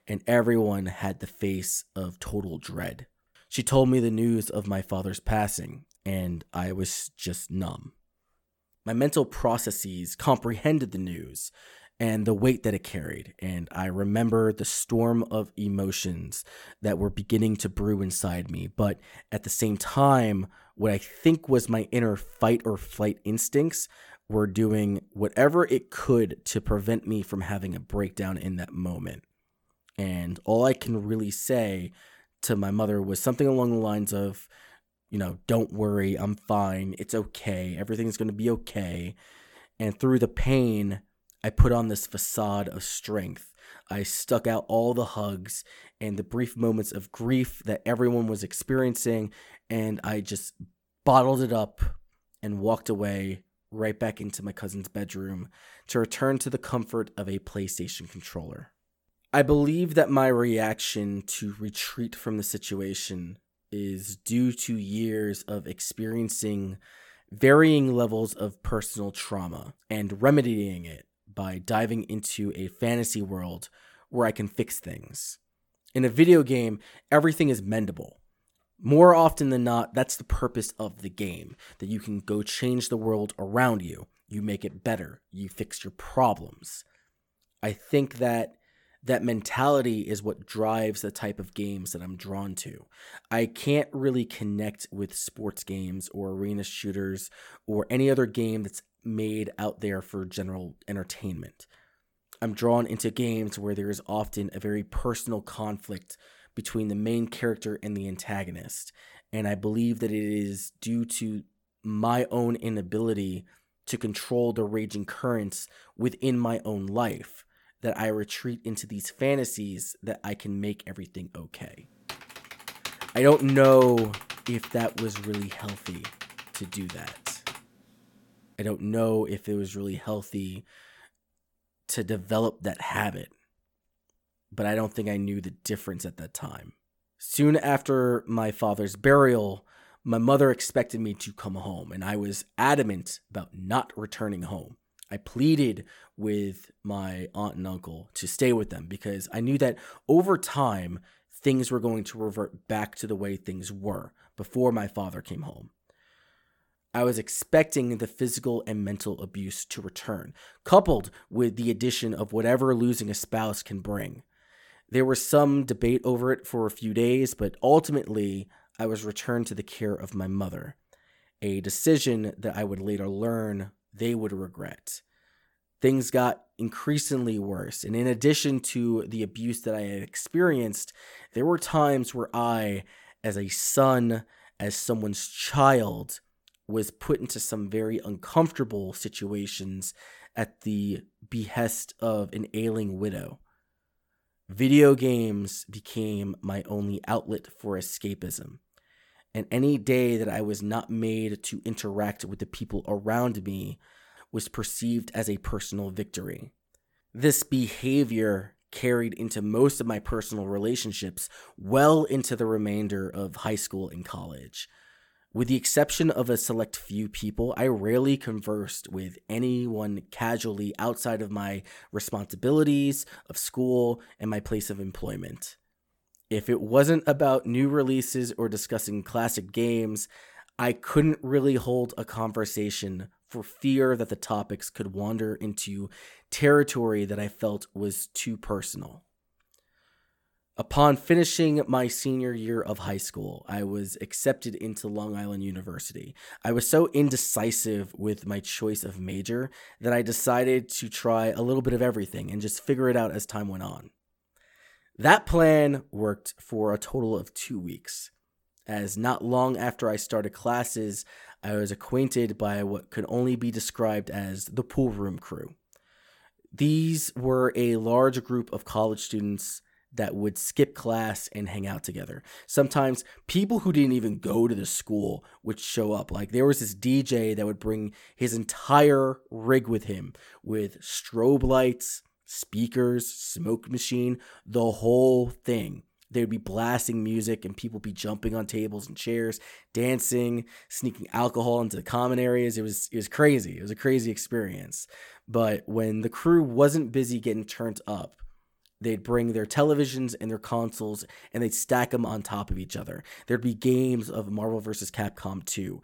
and everyone had the face of total dread. She told me the news of my father's passing, and I was just numb. My mental processes comprehended the news and the weight that it carried, and I remember the storm of emotions that were beginning to brew inside me, but at the same time, what I think was my inner fight or flight instincts were doing whatever it could to prevent me from having a breakdown in that moment. And all I can really say to my mother was something along the lines of, you know, don't worry, I'm fine, it's okay, everything's gonna be okay. And through the pain, I put on this facade of strength, I stuck out all the hugs. And the brief moments of grief that everyone was experiencing, and I just bottled it up and walked away right back into my cousin's bedroom to return to the comfort of a PlayStation controller. I believe that my reaction to retreat from the situation is due to years of experiencing varying levels of personal trauma and remedying it by diving into a fantasy world where I can fix things. In a video game, everything is mendable. More often than not, that's the purpose of the game that you can go change the world around you. You make it better. You fix your problems. I think that that mentality is what drives the type of games that I'm drawn to. I can't really connect with sports games or arena shooters or any other game that's made out there for general entertainment. I'm drawn into games where there is often a very personal conflict between the main character and the antagonist. And I believe that it is due to my own inability to control the raging currents within my own life that I retreat into these fantasies that I can make everything okay. I don't know if that was really healthy to do that. I don't know if it was really healthy. To develop that habit. But I don't think I knew the difference at that time. Soon after my father's burial, my mother expected me to come home, and I was adamant about not returning home. I pleaded with my aunt and uncle to stay with them because I knew that over time, things were going to revert back to the way things were before my father came home. I was expecting the physical and mental abuse to return, coupled with the addition of whatever losing a spouse can bring. There was some debate over it for a few days, but ultimately I was returned to the care of my mother, a decision that I would later learn they would regret. Things got increasingly worse, and in addition to the abuse that I had experienced, there were times where I, as a son, as someone's child, was put into some very uncomfortable situations at the behest of an ailing widow. Video games became my only outlet for escapism, and any day that I was not made to interact with the people around me was perceived as a personal victory. This behavior carried into most of my personal relationships well into the remainder of high school and college. With the exception of a select few people, I rarely conversed with anyone casually outside of my responsibilities of school and my place of employment. If it wasn't about new releases or discussing classic games, I couldn't really hold a conversation for fear that the topics could wander into territory that I felt was too personal. Upon finishing my senior year of high school, I was accepted into Long Island University. I was so indecisive with my choice of major that I decided to try a little bit of everything and just figure it out as time went on. That plan worked for a total of two weeks, as not long after I started classes, I was acquainted by what could only be described as the pool room crew. These were a large group of college students. That would skip class and hang out together. Sometimes people who didn't even go to the school would show up. Like there was this DJ that would bring his entire rig with him with strobe lights, speakers, smoke machine, the whole thing. They would be blasting music and people would be jumping on tables and chairs, dancing, sneaking alcohol into the common areas. It was it was crazy. It was a crazy experience. But when the crew wasn't busy getting turned up, They'd bring their televisions and their consoles and they'd stack them on top of each other. There'd be games of Marvel vs. Capcom 2,